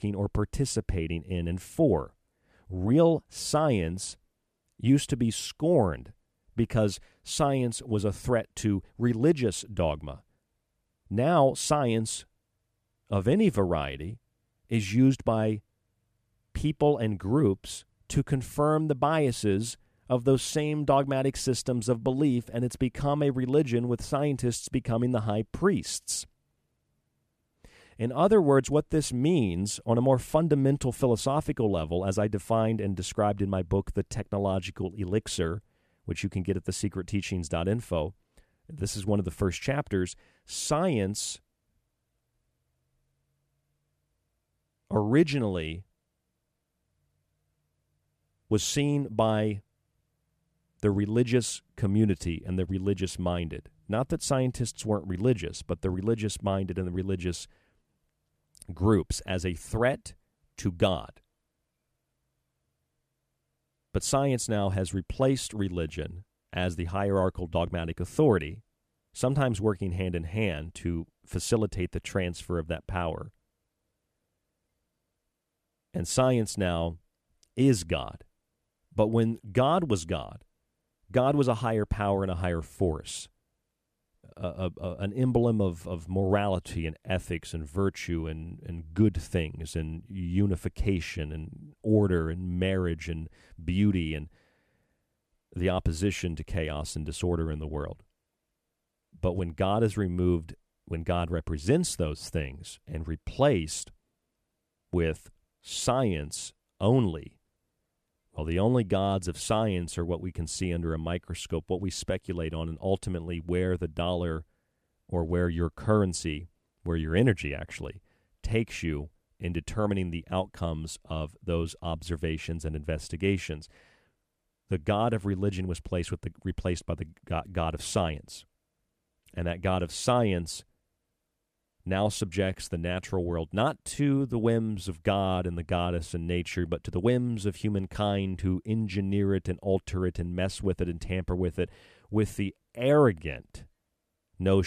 or participating in and for. Real science used to be scorned. Because science was a threat to religious dogma. Now, science of any variety is used by people and groups to confirm the biases of those same dogmatic systems of belief, and it's become a religion with scientists becoming the high priests. In other words, what this means on a more fundamental philosophical level, as I defined and described in my book, The Technological Elixir. Which you can get at secretteachings.info. This is one of the first chapters. Science originally was seen by the religious community and the religious minded. Not that scientists weren't religious, but the religious minded and the religious groups as a threat to God. But science now has replaced religion as the hierarchical dogmatic authority, sometimes working hand in hand to facilitate the transfer of that power. And science now is God. But when God was God, God was a higher power and a higher force. A, a, an emblem of, of morality and ethics and virtue and, and good things and unification and order and marriage and beauty and the opposition to chaos and disorder in the world. But when God is removed, when God represents those things and replaced with science only. Well, the only gods of science are what we can see under a microscope, what we speculate on, and ultimately where the dollar, or where your currency, where your energy actually takes you in determining the outcomes of those observations and investigations. The god of religion was placed with the replaced by the god of science, and that god of science now subjects the natural world not to the whims of god and the goddess and nature but to the whims of humankind who engineer it and alter it and mess with it and tamper with it with the arrogant